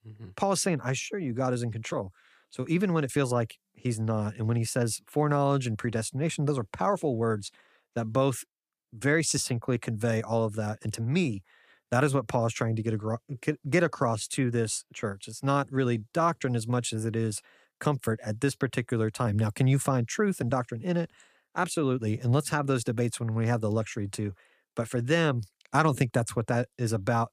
Paul is saying, I assure you, God is in control. So even when it feels like he's not, and when he says foreknowledge and predestination, those are powerful words that both very succinctly convey all of that. And to me, that is what Paul is trying to get get across to this church. It's not really doctrine as much as it is comfort at this particular time. Now, can you find truth and doctrine in it? Absolutely. And let's have those debates when we have the luxury to. But for them, I don't think that's what that is about